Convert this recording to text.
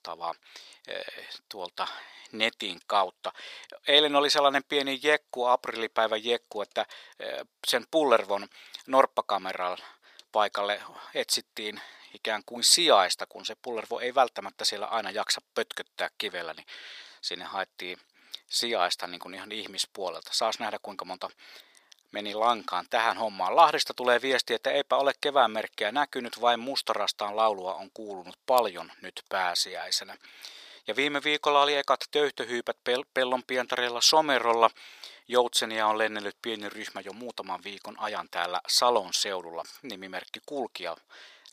tuolta netin kautta. Eilen oli sellainen pieni jekku, aprilipäivä jekku, että sen pullervon norppakameran paikalle etsittiin ikään kuin sijaista, kun se pullervo ei välttämättä siellä aina jaksa pötköttää kivellä, niin sinne haettiin sijaista niin kuin ihan ihmispuolelta. Saas nähdä kuinka monta. Meni lankaan tähän hommaan. Lahdista tulee viesti, että eipä ole keväänmerkkejä näkynyt, vain Mustarastaan laulua on kuulunut paljon nyt pääsiäisenä. Ja viime viikolla oli ekat töyhtöhyypät Pellonpientarilla pellon Somerolla. Joutsenia on lennellyt pieni ryhmä jo muutaman viikon ajan täällä Salon seudulla. Nimimerkki Kulkija